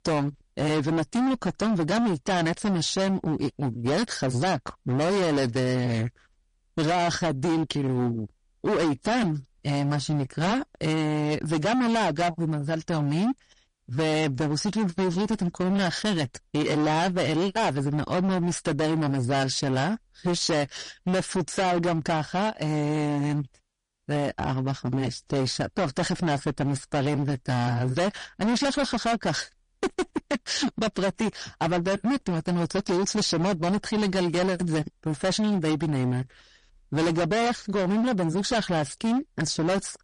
ומתאים לו כתום, וגם איתן, עצם השם, הוא, הוא ילד חזק, הוא לא ילד רעך הדין, כאילו, הוא איתן, מה שנקרא. וגם אלה, אגב, במזל תאומים. וברוסית ובעברית אתם קוראים לה אחרת. היא אלה ואלה, וזה מאוד מאוד מסתדר עם המזל שלה, שמפוצל גם ככה. זה ארבע, חמש, תשע, טוב, תכף נעשה את המספרים ואת הזה. אני אשלח לך אחר כך, בפרטי. אבל באמת, אם אתן רוצות ייעוץ לשמות, בואו נתחיל לגלגל את זה. Professional baby name ולגבי איך גורמים לבן זוג שלך להסכים, אז שלא